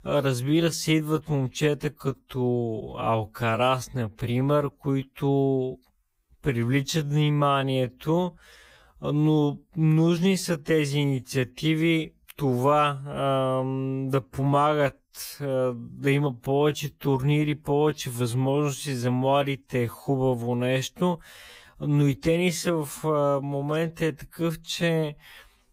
А, разбира се, идват момчета като Алкарас, например, които привличат вниманието, но нужни са тези инициативи, това а, да помагат а, да има повече турнири, повече възможности за младите е хубаво нещо, но и тениса в момента е такъв, че